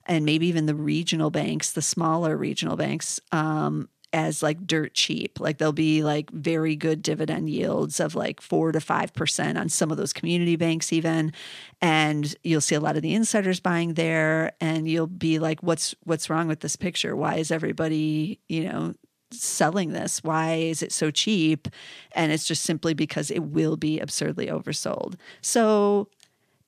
and maybe even the regional banks the smaller regional banks um as like dirt cheap like there'll be like very good dividend yields of like 4 to 5% on some of those community banks even and you'll see a lot of the insiders buying there and you'll be like what's what's wrong with this picture why is everybody you know selling this why is it so cheap and it's just simply because it will be absurdly oversold so